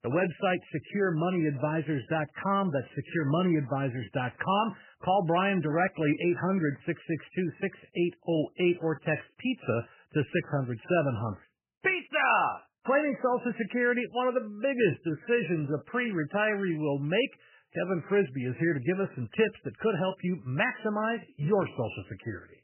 the website SecureMoneyAdvisors.com. That's SecureMoneyAdvisors.com. Call Brian directly 800-662-6808 or text PIZZA to 600-700. Pizza! Claiming Social Security, one of the biggest decisions a pre-retiree will make. Kevin Frisbee is here to give us some tips that could help you maximize your Social Security.